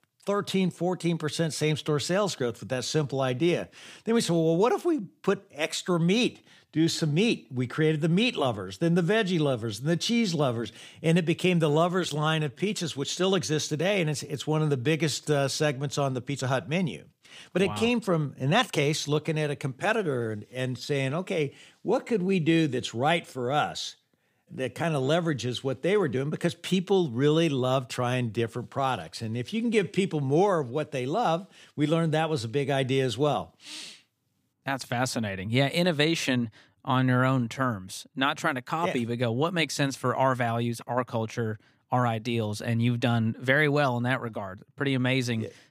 13 14% same store sales growth with that simple idea then we said well what if we put extra meat do some meat we created the meat lovers then the veggie lovers then the cheese lovers and it became the lovers line of pizzas which still exists today and it's, it's one of the biggest uh, segments on the pizza hut menu but it wow. came from in that case looking at a competitor and, and saying okay what could we do that's right for us that kind of leverages what they were doing because people really love trying different products and if you can give people more of what they love we learned that was a big idea as well that's fascinating yeah innovation on your own terms not trying to copy yeah. but go what makes sense for our values our culture our ideals and you've done very well in that regard pretty amazing